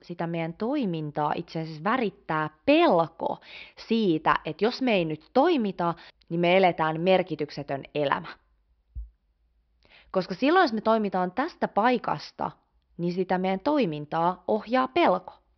sitä meidän toimintaa itse asiassa värittää pelko siitä, että jos me ei nyt toimita, niin me eletään merkityksetön elämä. Koska silloin, jos me toimitaan tästä paikasta, niin sitä meidän toimintaa ohjaa pelko,